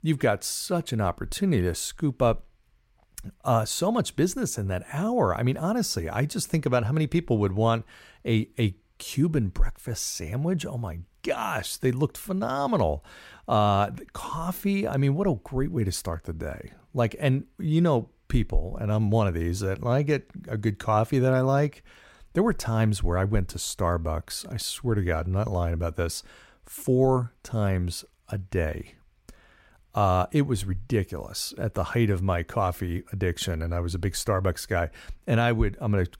you've got such an opportunity to scoop up uh, so much business in that hour. I mean, honestly, I just think about how many people would want a a cuban breakfast sandwich oh my gosh they looked phenomenal uh, coffee i mean what a great way to start the day like and you know people and i'm one of these that when i get a good coffee that i like there were times where i went to starbucks i swear to god i'm not lying about this four times a day uh, it was ridiculous at the height of my coffee addiction, and I was a big Starbucks guy. and I would I'm gonna